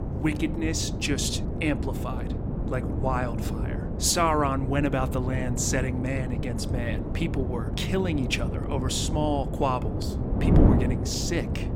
wickedness just amplified like wildfire sauron went about the land setting man against man people were killing each other over small quabbles people were getting sick